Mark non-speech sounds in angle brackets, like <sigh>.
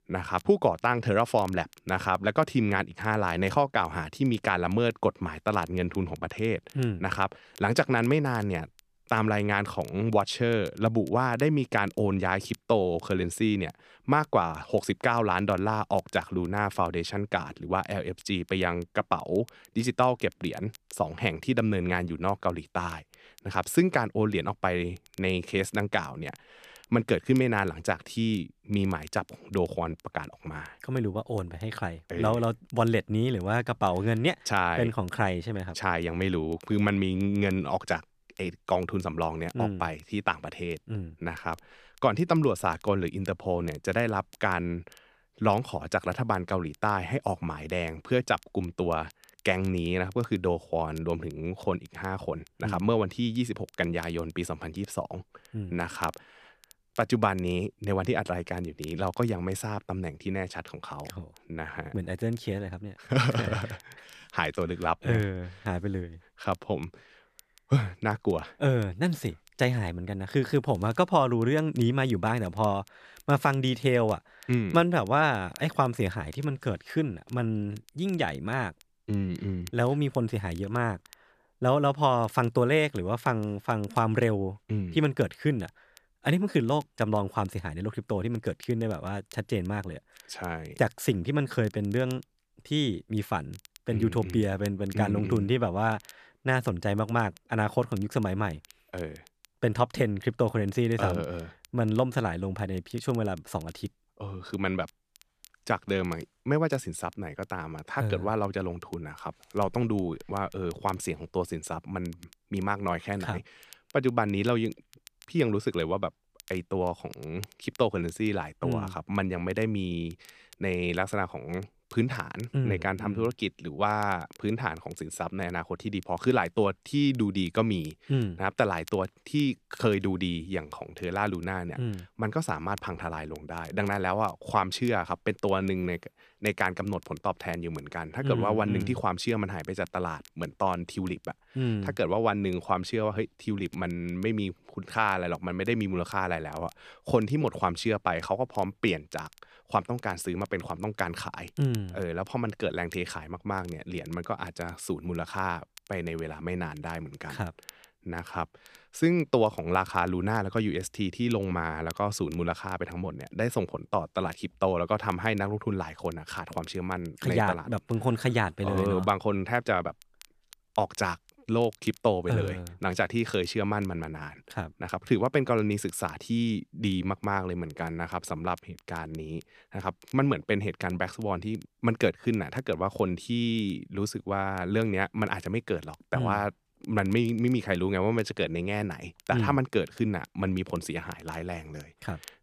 นะครับผู้ก่อตั้ง t e อร์ร o าฟอร์มแลนะครับแล้วก็ทีมงานอีก5้ารายในข้อกล่าวหาที่มีการละเมิดกฎหมายตลาดเงินทุนของประเทศนะครับหลังจากนั้นไม่นานเนี่ยตามรายงานของ Watcher ระบุว่าได้มีการโอนย้ายคริปโตเคอร์เรนซี่เนี่ยมากกว่า69ล้านดอลลาร์ออกจาก Luna Foundation ันกาดหรือว่า LFG ไปยังกระเป๋าดิจิตอลเก็บเหรียญ2แห่งที่ดำเนินงานอยู่นอกเกาหลีใต้นะครับซึ่งการโอนเหรียญออกไปในเคสดังกล่าวเนี่ยมันเกิดขึ้นไม่นานหลังจากที่มีหมายจับของโดคอนประกาศออกมาก็ไม่รู้ว่าโอนไปให้ใครเราอลเล็ตนี้หรือว่ากระเป๋าเงินเนี้ยเป็นของใครใช่ไหมครับใช่ยังไม่รู้คือมันมีเงินออกจากกองทุนสำรองเนี่ยออกไปที่ต่างประเทศนะครับก่อนที่ตำรวจสากลหรืออินเตอร์โพเนี่ยจะได้รับการร้องขอจากรัฐบาลเกาหลีใต้ให้ออกหมายแดงเพื่อจับกลุ่มตัวแกงนี้นะก็คือโดคอนร,รวมถึงคนอีก5คนนะครับเมื่อวันที่26กันยายนปี2022นะครับปัจจุบันนี้ในวันที่อัดรายการอยู่นี้เราก็ยังไม่ทราบตำแหน่งที่แน่ชัดของเขานะฮะเหมือนไอเจนเคสเลยครับเนี่ย <laughs> หายตัวลึกลับหายไปเลยครับผมน่ากลัวเออนั่นสิใจหายเหมือนกันนะคือคือผมก็พอรู้เรื่องนี้มาอยู่บ้างแต่พอมาฟังดีเทลอะ่ะมันแบบว่าไอความเสียหายที่มันเกิดขึ้นมันยิ่งใหญ่มากแล้วมีพนเสียหายเยอะมากแล้วแล้วพอฟังตัวเลขหรือว่าฟังฟังความเร็วที่มันเกิดขึ้นอะ่ะอันนี้มันคือโลกจําลองความเสียหายในโลกคริปโตที่มันเกิดขึ้นได้แบบว่าชัดเจนมากเลยใช่จากสิ่งที่มันเคยเป็นเรื่องที่มีฝันเป็นยูโทเปียเป็นเป็นการลงทุนที่แบบว่าน่าสนใจมากๆอนาคตของยุคสมัยใหม่เออเป็นท็อป10คริปโตเคอเรนซีด้วยซ้ำมันล่มสลายลงภายในช่วงเวลาสองอาทิตย์เออคือมันแบบจากเดิมม่ไม่ว่าจะสินทรัพย์ไหนก็ตามอะถ้าเ,เกิดว่าเราจะลงทุนนะครับเราต้องดูว่าเออความเสี่ยงของตัวสินทรัพย์มันมีมากน้อยแค่ไหนปัจจุบันนี้เรายังพี่ยังรู้สึกเลยว่าแบบไอตัวของคริปโตเคอเรนซีหลายตัวครับมันยังไม่ได้มีในลักษณะของพื้นฐานในการทําธุรกิจหรือว่าพื้นฐานของสินทรัพย์ในอนาคตที่ดีพอคือหลายตัวที่ดูดีก็มีนะครับแต่หลายตัวที่เคยดูดีอย่างของเทอร่าลูน่าเนี่ยมันก็สามารถพังทลายลงได้ดังนั้นแล้วว่าความเชื่อครับเป็นตัวหนึ่งในในการกําหนดผลตอบแทนอยู่เหมือนกันถ้าเกิดว่าวันหนึ่งที่ความเชื่อมันหายไปจากตลาดเหมือนตอนทิวลิปอ่ะถ้าเกิดว่าวันหนึ่งความเชื่อว่าเฮ้ยทิวลิปมันไม่มีคุณค่าอะไรหรอกมันไม่ได้มีมูลค่าอะไรแล้วอ่ะคนที่หมดความเชื่อไปเขาก็พร้อมเปลี่ยนจากความต้องการซื้อมาเป็นความต้องการขายเออแล้วพอมันเกิดแรงเทขายมากๆเนี่ยเหรียญมันก็อาจจะสูญมูลค่าไปในเวลาไม่นานได้เหมือนกันนะครับซึ่งตัวของราคา l u น่าแล้วก็ UST ที่ลงมาแล้วก็สูญมูลค่าไปทั้งหมดเนี่ยได้ส่งผลต่อตลาดริปโตแล้วก็ทําให้นักลงทุนหลายคนนะขาดความเชื่อมั่นในตลาดแบบบางคนขยาดไปเ,เลยหนอบางคนแทบจะแบบออกจากโลกคริปโตไปเลยหลังจากที่เคยเชื่อมั่นมันมานานนะครับถือว่าเป็นกรณีศึกษาที่ดีมากๆเลยเหมือนกันนะครับสาหรับเหตุการณ์นี้นะครับมันเหมือนเป็นเหตุการณ์แบ็กซ์บอลที่มันเกิดขึ้นน่ะถ้าเกิดว่าคนที่รู้สึกว่าเรื่องนี้มันอาจจะไม่เกิดหรอกแต่ว่ามันไม่ไมีใครรู้ไงว่ามันจะเกิดในแง่ไหนแต่ถ้ามันเกิดขึ้นน่ะมันมีผลเสียหายร้ายแรงเลย